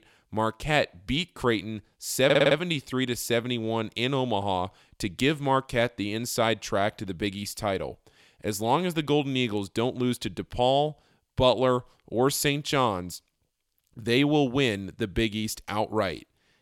Marquette beat Creighton 73 71 in Omaha to give Marquette the inside track to the Big East title. As long as the Golden Eagles don't lose to DePaul, Butler, or St. John's, they will win the Big East outright.